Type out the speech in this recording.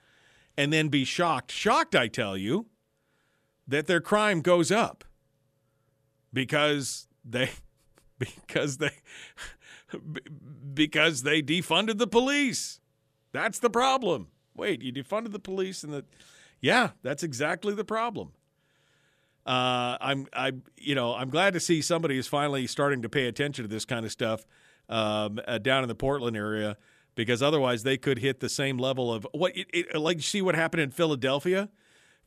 and then be shocked, shocked I tell you. That their crime goes up because they, because they, because they defunded the police. That's the problem. Wait, you defunded the police, and that yeah, that's exactly the problem. Uh, I'm I you know I'm glad to see somebody is finally starting to pay attention to this kind of stuff um, uh, down in the Portland area because otherwise they could hit the same level of what it, it, like see what happened in Philadelphia.